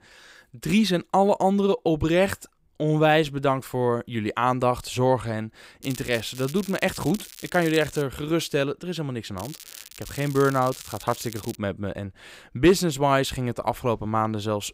Dries en alle anderen oprecht Onwijs bedankt voor jullie aandacht, zorgen en interesse. Dat doet me echt goed. Ik kan jullie echter geruststellen: er is helemaal niks aan de hand. Ik heb geen burn-out. Het gaat hartstikke goed met me. En business-wise ging het de afgelopen maanden zelfs